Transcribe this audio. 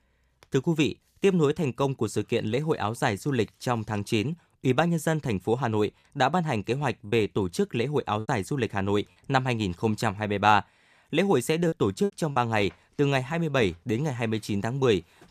Thưa quý vị, tiếp nối thành công của sự kiện lễ hội áo dài du lịch trong tháng 9, Ủy ban nhân dân thành phố Hà Nội đã ban hành kế hoạch về tổ chức lễ hội áo dài du lịch Hà Nội năm 2023. Lễ hội sẽ được tổ chức trong 3 ngày từ ngày 27 đến ngày 29 tháng 10